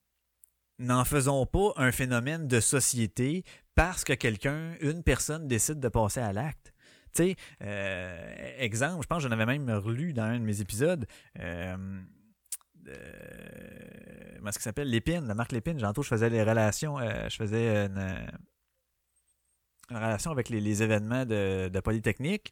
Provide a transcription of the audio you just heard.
n'en faisons pas un phénomène de société parce que quelqu'un, une personne décide de passer à l'acte. Tu sais, euh, exemple, je pense que j'en avais même relu dans un de mes épisodes, euh, euh, ce qui s'appelle Lépine, la marque Lépine, j'entends je faisais les relations, euh, je faisais une, une relation avec les, les événements de, de Polytechnique.